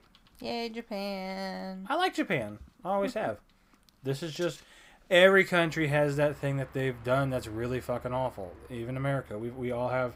yay japan i like japan i always mm-hmm. have this is just every country has that thing that they've done that's really fucking awful even america we, we all have